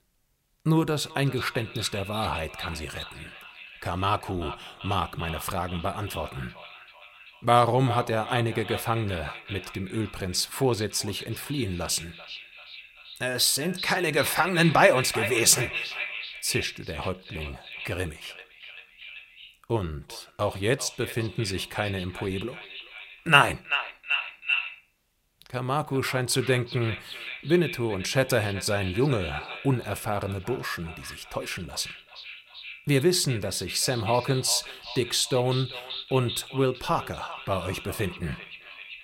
Nur das Eingeständnis der Wahrheit kann sie retten. Kamaku mag meine Fragen beantworten. Warum hat er einige Gefangene mit dem Ölprinz vorsätzlich entfliehen lassen? Es sind keine Gefangenen bei uns gewesen zischte der Häuptling grimmig. Und auch jetzt befinden sich keine im Pueblo? Nein. Kamaku scheint zu denken, Winnetou und Shatterhand seien junge, unerfahrene Burschen, die sich täuschen lassen. Wir wissen, dass sich Sam Hawkins, Dick Stone und Will Parker bei euch befinden.